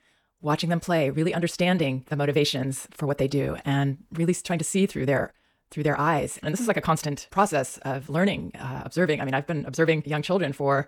watching them play really understanding the motivations for what they do and really trying to see through their through their eyes and this is like a constant process of learning uh, observing i mean i've been observing young children for